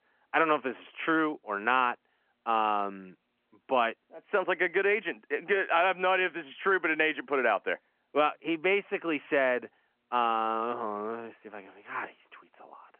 don't know if this is true or not, um, but that sounds like a good agent. I have no idea if this is true, but an agent put it out there. Well, he basically said, uh, "Let me see if I can." God, he tweets a lot.